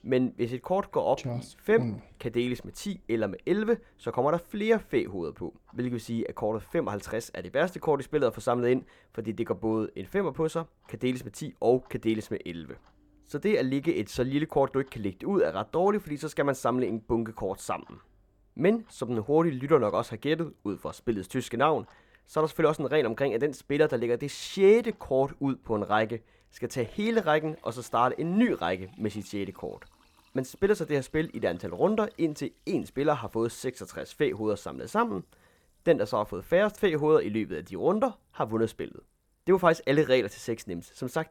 Men hvis et kort går op i 5, kan deles med 10 eller med 11, så kommer der flere fæhoveder på. Hvilket vil sige, at kortet 55 er det værste kort, i spillet at få samlet ind, fordi det går både en 5 på sig, kan deles med 10 og kan deles med 11. Så det at ligge et så lille kort, du ikke kan lægge ud, er ret dårligt, fordi så skal man samle en bunke sammen. Men, som den hurtige lytter nok også har gættet, ud fra spillets tyske navn, så er der selvfølgelig også en regel omkring, at den spiller, der lægger det sjette kort ud på en række, skal tage hele rækken og så starte en ny række med sit sjette kort. Man spiller så det her spil i et antal runder, indtil en spiller har fået 66 fæhoveder samlet sammen. Den, der så har fået færrest fæhoveder i løbet af de runder, har vundet spillet det var faktisk alle regler til 6 nemt. Som sagt,